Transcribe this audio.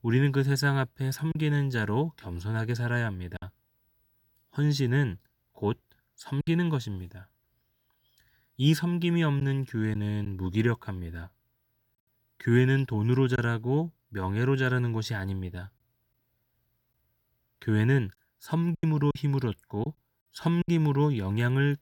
우리는 그 세상 앞에 섬기는 자로 겸손하게 살아야 합니다. 헌신은 곧 섬기는 것입니다. 이 섬김이 없는 교회는 무기력합니다. 교회는 돈으로 자라고 명예로 자라는 것이 아닙니다. 교회는 섬김으로 힘을 얻고 섬김으로 영향을